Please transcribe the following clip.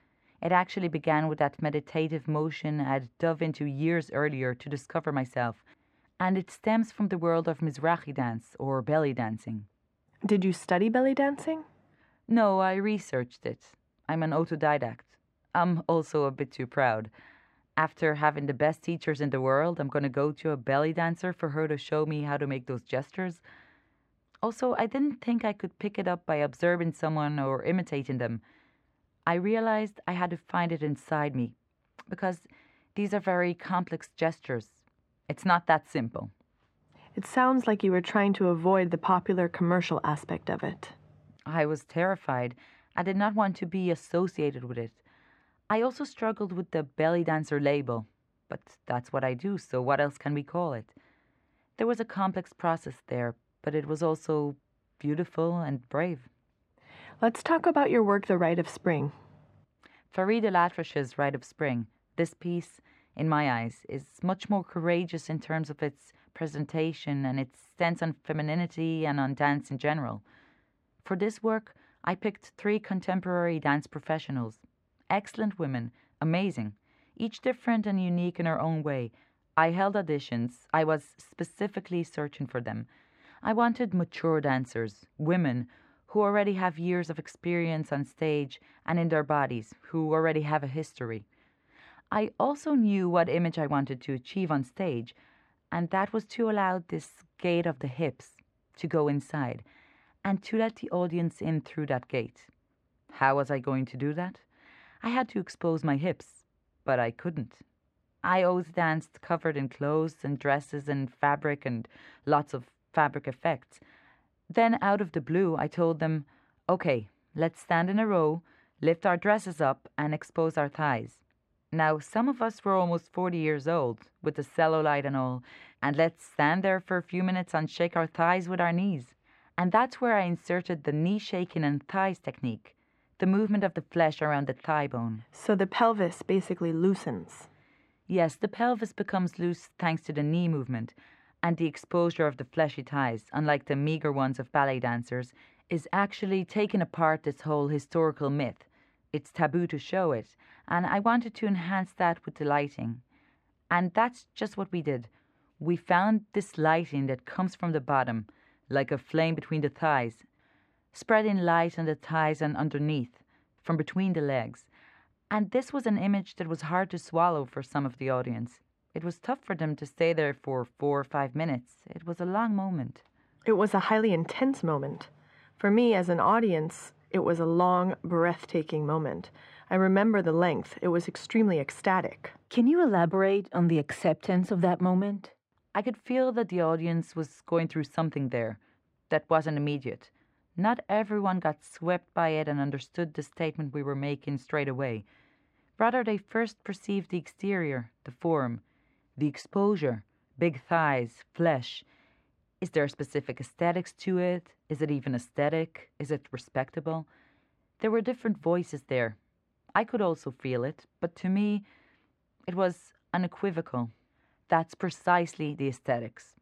It actually began with that meditative motion I'd dove into years earlier to discover myself. And it stems from the world of Mizrahi dance or belly dancing. Did you study belly dancing? No, I researched it. I'm an autodidact. I'm also a bit too proud. After having the best teachers in the world, I'm going to go to a belly dancer for her to show me how to make those gestures. Also, I didn't think I could pick it up by observing someone or imitating them. I realized I had to find it inside me, because these are very complex gestures. It's not that simple. It sounds like you were trying to avoid the popular commercial aspect of it. I was terrified i did not want to be associated with it i also struggled with the belly dancer label but that's what i do so what else can we call it there was a complex process there but it was also beautiful and brave. let's talk about your work the rite of spring. farid elattar's rite of spring this piece in my eyes is much more courageous in terms of its presentation and its stance on femininity and on dance in general for this work. I picked three contemporary dance professionals. Excellent women, amazing, each different and unique in her own way. I held auditions. I was specifically searching for them. I wanted mature dancers, women who already have years of experience on stage and in their bodies, who already have a history. I also knew what image I wanted to achieve on stage, and that was to allow this gate of the hips to go inside. And to let the audience in through that gate. How was I going to do that? I had to expose my hips, but I couldn't. I always danced covered in clothes and dresses and fabric and lots of fabric effects. Then, out of the blue, I told them, OK, let's stand in a row, lift our dresses up, and expose our thighs. Now, some of us were almost 40 years old, with the cellulite and all, and let's stand there for a few minutes and shake our thighs with our knees. And that's where I inserted the knee shaking and thighs technique, the movement of the flesh around the thigh bone. So the pelvis basically loosens. Yes, the pelvis becomes loose thanks to the knee movement. And the exposure of the fleshy thighs, unlike the meagre ones of ballet dancers, is actually taking apart this whole historical myth. It's taboo to show it. And I wanted to enhance that with the lighting. And that's just what we did. We found this lighting that comes from the bottom. Like a flame between the thighs, spreading light on the thighs and underneath, from between the legs. And this was an image that was hard to swallow for some of the audience. It was tough for them to stay there for four or five minutes. It was a long moment. It was a highly intense moment. For me, as an audience, it was a long, breathtaking moment. I remember the length, it was extremely ecstatic. Can you elaborate on the acceptance of that moment? I could feel that the audience was going through something there that wasn't immediate. Not everyone got swept by it and understood the statement we were making straight away. Rather, they first perceived the exterior, the form, the exposure big thighs, flesh. Is there a specific aesthetics to it? Is it even aesthetic? Is it respectable? There were different voices there. I could also feel it, but to me, it was unequivocal that's precisely the aesthetics.